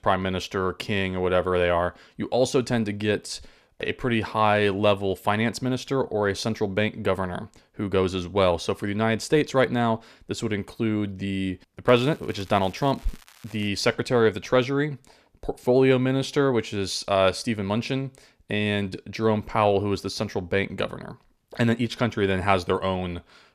prime minister or king or whatever they are you also tend to get a pretty high level finance minister or a central bank governor who goes as well so for the united states right now this would include the the president which is donald trump the secretary of the treasury portfolio minister which is uh, stephen munchin and jerome powell who is the central bank governor and then each country then has their own